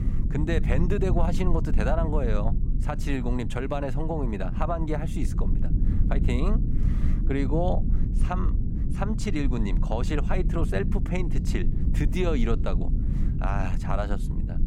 근데 밴드 되고 하시는 것도 대단한 거예요. 4710님, 절반의 성공입니다. 하반기에 할수 있을 겁니다. 파이팅 그리고 삼, 3719님, 거실 화이트로 셀프 페인트 칠. 드디어 잃었다고. 아, 잘하셨습니다.